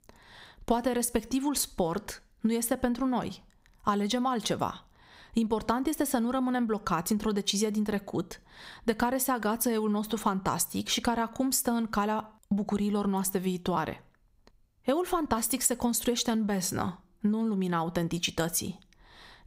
Poate respectivul sport nu este pentru noi. Alegem altceva. Important este să nu rămânem blocați într-o decizie din trecut de care se agață eul nostru fantastic și care acum stă în calea bucurilor noastre viitoare. Eul fantastic se construiește în beznă, nu în lumina autenticității.